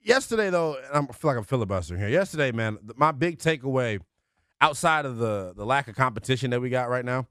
Yesterday, though, and I feel like I'm filibustering here. Yesterday, man, my big takeaway outside of the the lack of competition that we got right now,